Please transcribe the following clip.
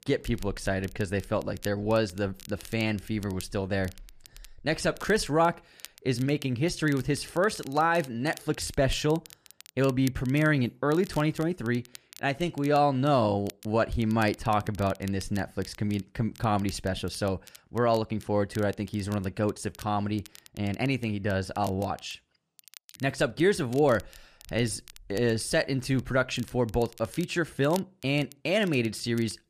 get people excited because they felt like there was the, the fan fever was still there. Next up, Chris Rock is making history with his first live Netflix special. It will be premiering in early 2023. And I think we all know what he might talk about in this Netflix com- com- comedy special. So we're all looking forward to it. I think he's one of the goats of comedy and anything he does, I'll watch. Next up, Gears of War is is set into production for both a feature film and animated series